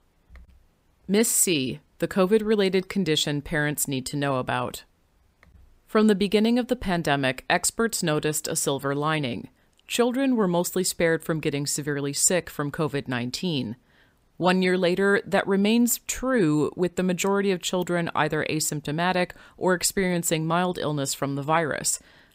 Miss C, the COVID related condition parents need to know about. From the beginning of the pandemic, experts noticed a silver lining. Children were mostly spared from getting severely sick from COVID 19. One year later, that remains true with the majority of children either asymptomatic or experiencing mild illness from the virus.